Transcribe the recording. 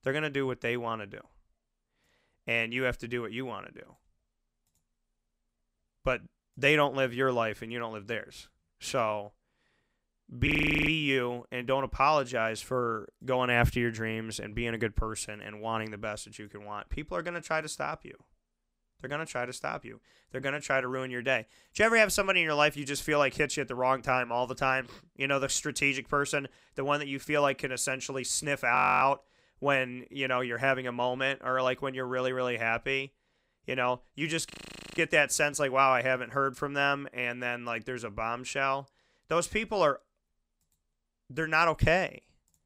they're going to do what they want to do and you have to do what you want to do but they don't live your life and you don't live theirs so be you and don't apologize for going after your dreams and being a good person and wanting the best that you can want. People are going to try to stop you. They're going to try to stop you. They're going to try to ruin your day. Do you ever have somebody in your life you just feel like hits you at the wrong time all the time? You know, the strategic person, the one that you feel like can essentially sniff out when, you know, you're having a moment or like when you're really really happy, you know, you just get that sense like wow, I haven't heard from them and then like there's a bombshell. Those people are they're not okay.